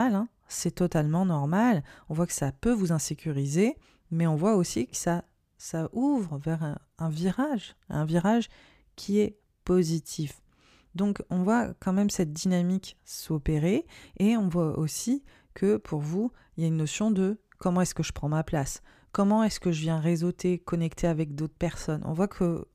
hein c'est totalement normal, on voit que ça peut vous insécuriser, mais on voit aussi que ça, ça ouvre vers un, un virage, un virage qui est positif. Donc on voit quand même cette dynamique s'opérer, et on voit aussi que pour vous, il y a une notion de comment est-ce que je prends ma place. Comment est-ce que je viens réseauter, connecter avec d'autres personnes On voit